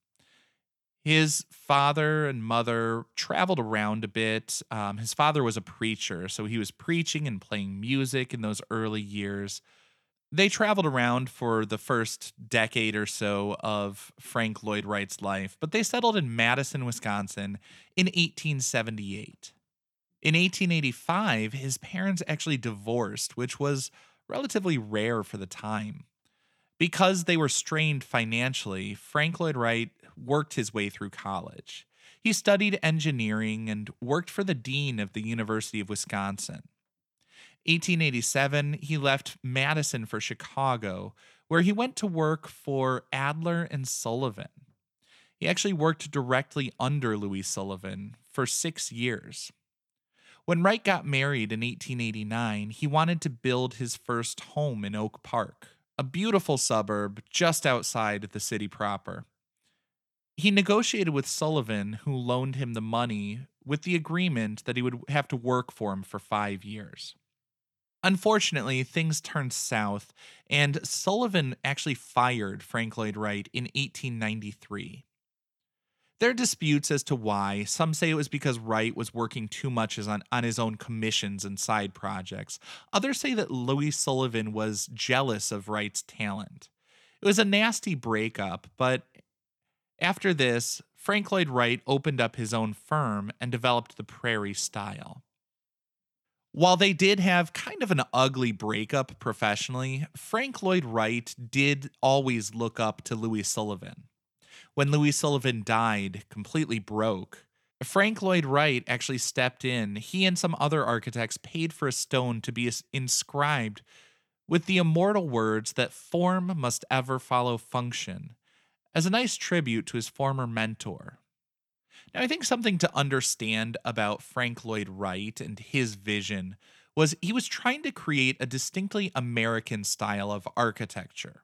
His father and mother traveled around a bit. Um, his father was a preacher, so he was preaching and playing music in those early years. They traveled around for the first decade or so of Frank Lloyd Wright's life, but they settled in Madison, Wisconsin in 1878. In 1885, his parents actually divorced, which was relatively rare for the time. Because they were strained financially, Frank Lloyd Wright worked his way through college. He studied engineering and worked for the dean of the University of Wisconsin. 1887, he left Madison for Chicago, where he went to work for Adler and Sullivan. He actually worked directly under Louis Sullivan for six years. When Wright got married in 1889, he wanted to build his first home in Oak Park, a beautiful suburb just outside the city proper. He negotiated with Sullivan, who loaned him the money, with the agreement that he would have to work for him for five years. Unfortunately, things turned south, and Sullivan actually fired Frank Lloyd Wright in 1893. There are disputes as to why. Some say it was because Wright was working too much on his own commissions and side projects. Others say that Louis Sullivan was jealous of Wright's talent. It was a nasty breakup, but after this, Frank Lloyd Wright opened up his own firm and developed the prairie style. While they did have kind of an ugly breakup professionally, Frank Lloyd Wright did always look up to Louis Sullivan. When Louis Sullivan died completely broke, if Frank Lloyd Wright actually stepped in. He and some other architects paid for a stone to be inscribed with the immortal words that form must ever follow function as a nice tribute to his former mentor. Now I think something to understand about Frank Lloyd Wright and his vision was he was trying to create a distinctly american style of architecture.